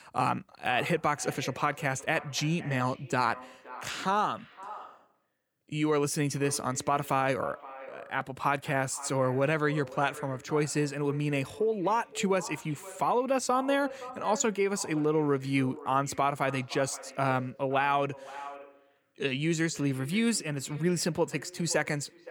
at hitbox official podcast at gmail.com you are listening to this on spotify or Apple Podcasts or whatever your platform of choice is. And it would mean a whole lot to us if you followed us on there and also gave us a little review on Spotify. They just um, allowed uh, users to leave reviews and it's really simple. It takes two seconds.